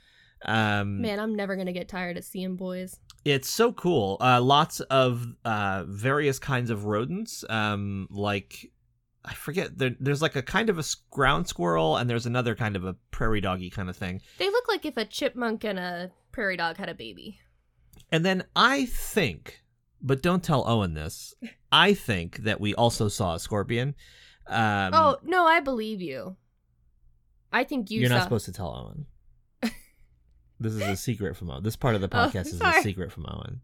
Um, Man, I'm never gonna get tired of seeing boys. It's so cool. Uh, lots of uh, various kinds of rodents. Um, like I forget, there, there's like a kind of a ground squirrel, and there's another kind of a. Prairie doggy kind of thing. They look like if a chipmunk and a prairie dog had a baby. And then I think, but don't tell Owen this. I think that we also saw a scorpion. Um, oh no, I believe you. I think you. You're saw- not supposed to tell Owen. this is a secret from Owen. This part of the podcast oh, is sorry. a secret from Owen.